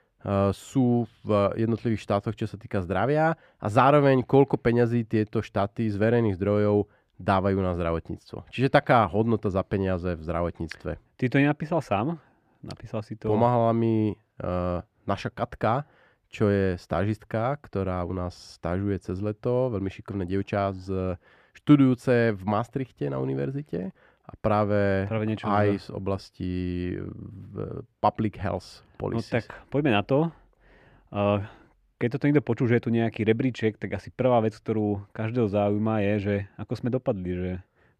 sú v jednotlivých štátoch, čo sa týka zdravia a zároveň koľko peňazí tieto štáty z verejných zdrojov dávajú na zdravotníctvo. Čiže taká hodnota za peniaze v zdravotníctve. Ty to nenapísal sám? Napísal si to. Pomáhala mi uh, naša Katka, čo je stážistka, ktorá u nás stážuje cez leto. Veľmi šikovná devča, z, študujúce v Maastrichte na univerzite a práve niečo a aj z oblasti v public health Policies. No Tak poďme na to. Uh, keď to niekto počul, že je tu nejaký rebríček, tak asi prvá vec, ktorú každého zaujíma, je, že ako sme dopadli, že...